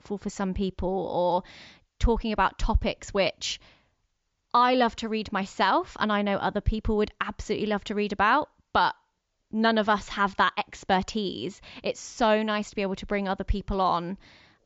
for some people, or talking about topics which I love to read myself and I know other people would absolutely love to read about, but none of us have that expertise. It's so nice to be able to bring other people on.